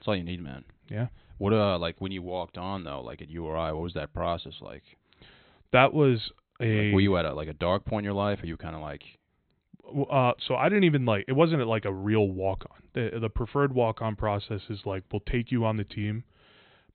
all you need, man. Yeah. What uh like when you walked on though, like at URI, what was that process like? That was a. Like, were you at a, like a dark point in your life? Or are you kind of like? Uh, so I didn't even like. It wasn't like a real walk on. The the preferred walk on process is like we'll take you on the team,